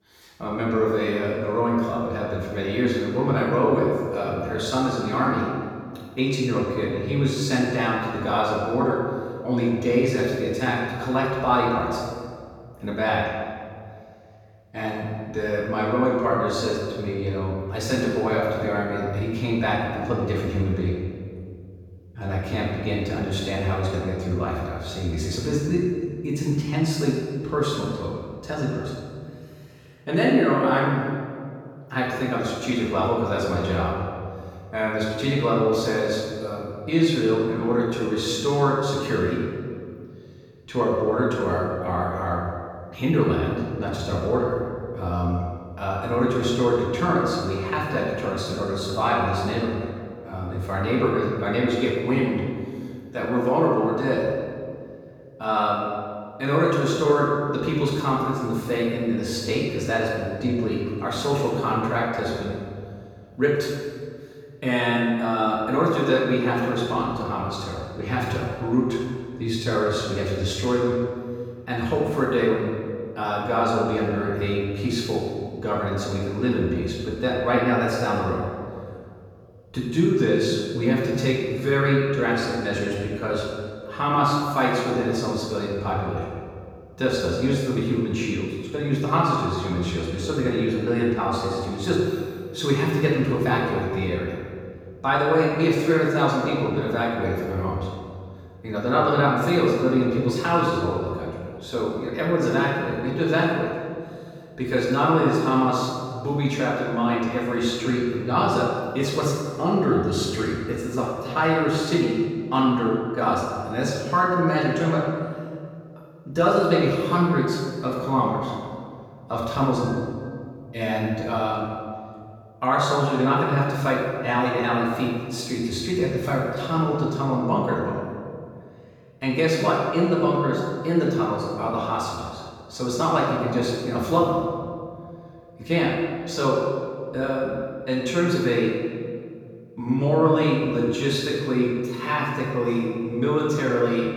I'm a member of a, a, a rowing club, and have been for many years. And a woman I row with, um, her son is in the army, 18 year old kid. And he was sent down to the Gaza border only days after the attack to collect body parts in a bag. And the, my rowing partner says to me, You know, I sent a boy off to the army, and he came back a completely different human being and i can't begin to understand how he's going to get through life now seeing these things so this, this, it's intensely personal toba intensely personal and then you know i'm i have to think on the strategic level because that's my job and the strategic level says um, israel in order to restore security to our border to our our, our hinderland not just our border um, uh, in order to restore deterrence and we have to have deterrence in order to survive in this neighborhood um, if our, neighborhood, our neighbors get wind that we're vulnerable, we're dead. Um, in order to restore the people's confidence in the, fa- in the state, because that has been deeply, our social contract has been ripped. And uh, in order to do that, we have to respond to Hamas terror. We have to uproot these terrorists, we have to destroy them, and hope for a day when uh, Gaza will be under a peaceful governance and we can live in peace. But that right now, that's down the road. To do this, we have to take very drastic measures because Hamas fights within its own civilian population. It just does it uses them as human shields. It's going to use the hostages as human shields. We're certainly going to use a million Palestinians as human shields. So we have to get them to evacuate the area. By the way, we have 300,000 people who have been evacuated from their homes. You know, they're not living out in fields; they're living in people's houses all over the country. So you know, everyone's evacuating. We have to evacuate them because not only is Hamas booby-trapped and to every street in Gaza, it's what's under the street, it's this entire city under Gaza, and that's hard to imagine. You're talking about dozens, maybe hundreds of kilometers of tunnels and bunkers. and um, our soldiers are not going to have to fight alley to alley, feet, street to street. They have to fire tunnel to tunnel and bunker to bunker. And guess what? In the bunkers, in the tunnels, are the hostages. So it's not like you can just you know flood them. You can't. So um, in terms of a morally logistically tactically militarily